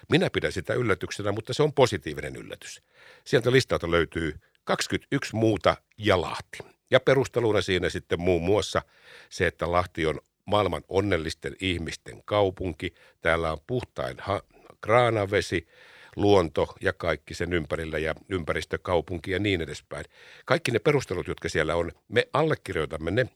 Minä pidän sitä yllätyksenä, mutta se on positiivinen yllätys. Sieltä listalta löytyy 21 muuta ja Lahti. Ja perusteluina siinä sitten muun muassa se, että Lahti on maailman onnellisten ihmisten kaupunki. Täällä on puhtain kraanavesi. Ha- luonto ja kaikki sen ympärillä ja ympäristökaupunki ja niin edespäin. Kaikki ne perustelut, jotka siellä on, me allekirjoitamme ne,